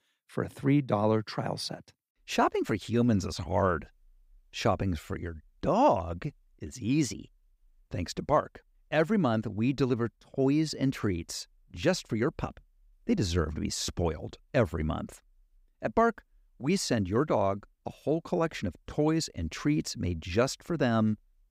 for a $3 trial set. shopping for humans is hard shopping for your dog is easy thanks to bark every month we deliver toys and treats just for your pup they deserve to be spoiled every month at bark we send your dog. A whole collection of toys and treats made just for them